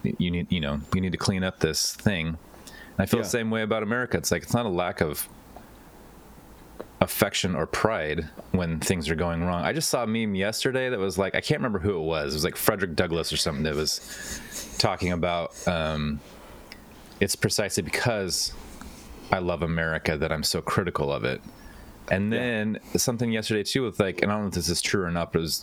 you need you know you need to clean up this thing and i feel yeah. the same way about america it's like it's not a lack of affection or pride when things are going wrong, I just saw a meme yesterday that was like I can't remember who it was. It was like Frederick Douglass or something that was talking about. um It's precisely because I love America that I'm so critical of it. And yeah. then something yesterday too with like, and I don't know if this is true or not. but it Was